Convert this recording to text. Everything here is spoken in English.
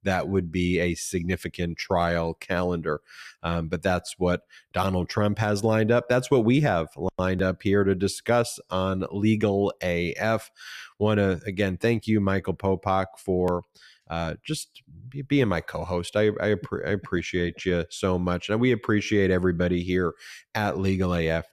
That would be a significant trial calendar, um, but that's what Donald Trump has lined up. That's what we have lined up here to discuss on Legal AF. Want to again thank you, Michael Popak, for. Uh, just being be my co-host, I, I, appre- I appreciate you so much, and we appreciate everybody here at Legal AF.